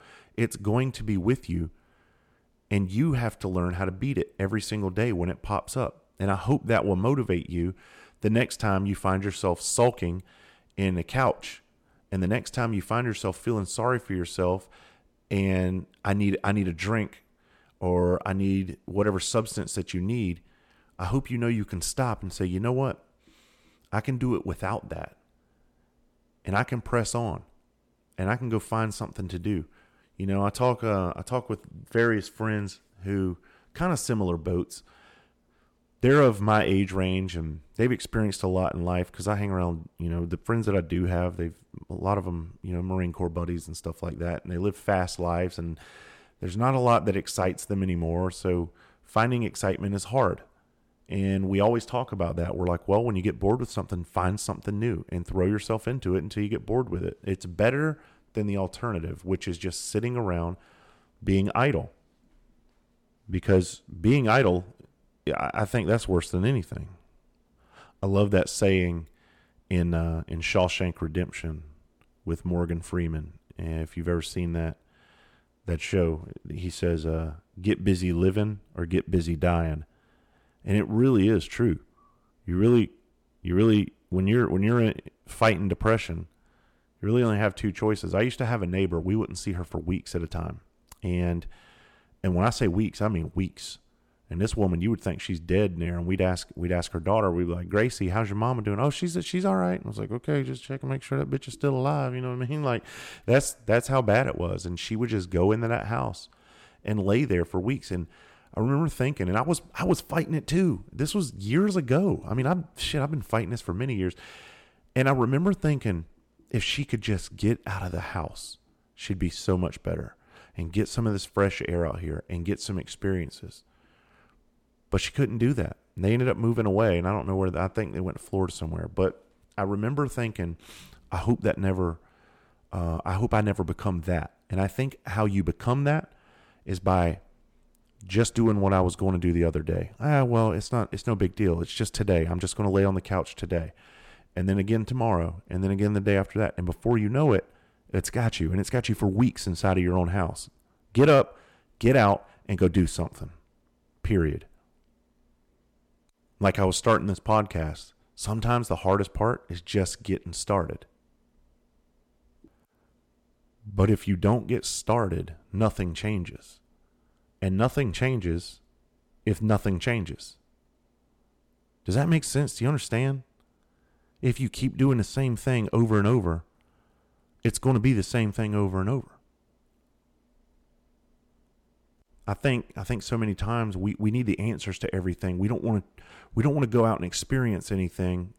It's going to be with you. And you have to learn how to beat it every single day when it pops up. And I hope that will motivate you the next time you find yourself sulking in a couch. And the next time you find yourself feeling sorry for yourself and I need I need a drink or I need whatever substance that you need. I hope you know you can stop and say, you know what? I can do it without that and i can press on and i can go find something to do you know i talk uh, i talk with various friends who kind of similar boats they're of my age range and they've experienced a lot in life cuz i hang around you know the friends that i do have they've a lot of them you know marine corps buddies and stuff like that and they live fast lives and there's not a lot that excites them anymore so finding excitement is hard and we always talk about that. We're like, well, when you get bored with something, find something new and throw yourself into it until you get bored with it. It's better than the alternative, which is just sitting around being idle. Because being idle, I think that's worse than anything. I love that saying in, uh, in Shawshank Redemption with Morgan Freeman. And if you've ever seen that, that show, he says, uh, get busy living or get busy dying. And it really is true. You really, you really, when you're when you're in fighting depression, you really only have two choices. I used to have a neighbor. We wouldn't see her for weeks at a time, and and when I say weeks, I mean weeks. And this woman, you would think she's dead there. And we'd ask, we'd ask her daughter, we'd be like, Gracie, how's your mama doing? Oh, she's she's all right. And I was like, okay, just check and make sure that bitch is still alive. You know what I mean? Like that's that's how bad it was. And she would just go into that house and lay there for weeks and. I remember thinking and I was I was fighting it too. This was years ago. I mean, I shit, I've been fighting this for many years. And I remember thinking if she could just get out of the house, she'd be so much better and get some of this fresh air out here and get some experiences. But she couldn't do that. And they ended up moving away and I don't know where I think they went to Florida somewhere, but I remember thinking I hope that never uh I hope I never become that. And I think how you become that is by just doing what I was going to do the other day. Ah, well, it's not, it's no big deal. It's just today. I'm just going to lay on the couch today. And then again tomorrow. And then again the day after that. And before you know it, it's got you. And it's got you for weeks inside of your own house. Get up, get out, and go do something. Period. Like I was starting this podcast, sometimes the hardest part is just getting started. But if you don't get started, nothing changes. And nothing changes if nothing changes. Does that make sense? Do you understand? If you keep doing the same thing over and over, it's going to be the same thing over and over. I think I think so many times we, we need the answers to everything. We don't want to we don't want to go out and experience anything